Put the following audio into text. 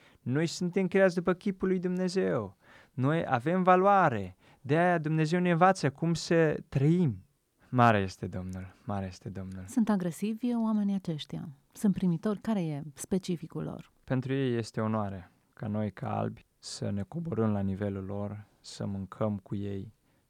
Noi suntem creați după chipul lui Dumnezeu. Noi avem valoare. De aia Dumnezeu ne învață cum să trăim. Mare este domnul, mare este domnul. Sunt agresivi, oamenii aceștia? Sunt primitori? Care e specificul lor? Pentru ei este onoare ca noi, ca albi, să ne coborâm la nivelul lor, să mâncăm cu ei,